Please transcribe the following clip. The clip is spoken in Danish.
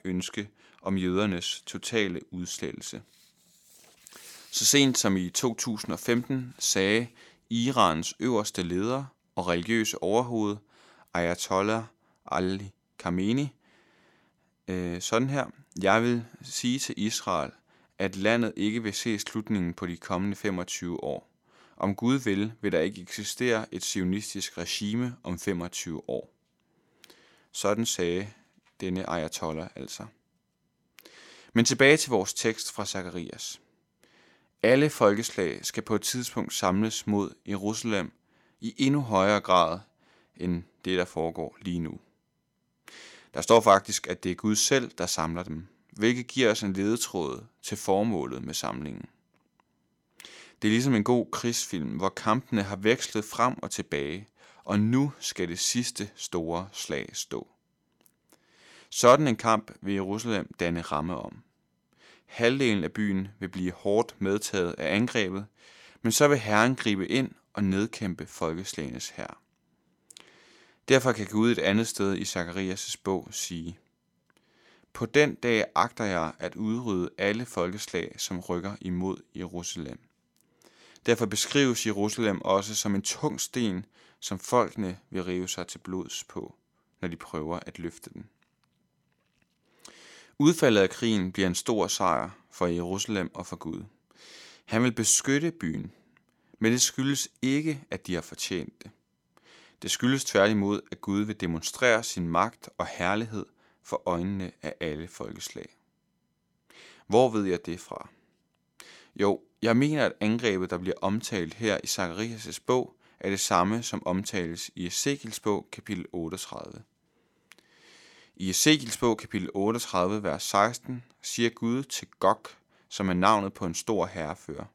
ønske om jødernes totale udslettelse. Så sent som i 2015 sagde Irans øverste leder og religiøse overhoved Ayatollah Ali Khamenei, sådan her jeg vil sige til Israel at landet ikke vil se slutningen på de kommende 25 år. Om Gud vil, vil der ikke eksistere et sionistisk regime om 25 år. Sådan sagde denne Ayatollah altså. Men tilbage til vores tekst fra Zakarias. Alle folkeslag skal på et tidspunkt samles mod Jerusalem i endnu højere grad end det der foregår lige nu. Der står faktisk, at det er Gud selv, der samler dem, hvilket giver os en ledetråd til formålet med samlingen. Det er ligesom en god krigsfilm, hvor kampene har vekslet frem og tilbage, og nu skal det sidste store slag stå. Sådan en kamp vil Jerusalem danne ramme om. Halvdelen af byen vil blive hårdt medtaget af angrebet, men så vil herren gribe ind og nedkæmpe folkeslagens herre. Derfor kan Gud et andet sted i Zacharias' bog sige, På den dag agter jeg at udrydde alle folkeslag, som rykker imod Jerusalem. Derfor beskrives Jerusalem også som en tung sten, som folkene vil rive sig til blods på, når de prøver at løfte den. Udfaldet af krigen bliver en stor sejr for Jerusalem og for Gud. Han vil beskytte byen, men det skyldes ikke, at de har fortjent det. Det skyldes tværtimod, at Gud vil demonstrere sin magt og herlighed for øjnene af alle folkeslag. Hvor ved jeg det fra? Jo, jeg mener, at angrebet, der bliver omtalt her i Zacharias' bog, er det samme, som omtales i Ezekiels bog, kapitel 38. I Ezekiels bog, kapitel 38, vers 16, siger Gud til Gok, som er navnet på en stor herrefører.